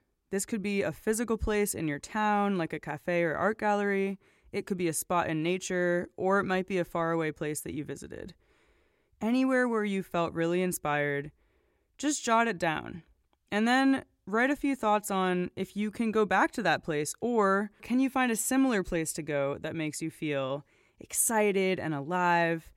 This could be a physical place in your town, like a cafe or art gallery. It could be a spot in nature, or it might be a faraway place that you visited. Anywhere where you felt really inspired, just jot it down and then write a few thoughts on if you can go back to that place, or can you find a similar place to go that makes you feel excited and alive?